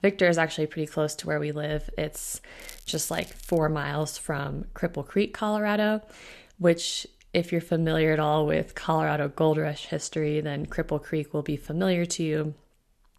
Victor is actually pretty close to where we live, it's just like four miles from Cripple Creek, Colorado, which if you're familiar at all with Colorado gold rush history, then Cripple Creek will be familiar to you.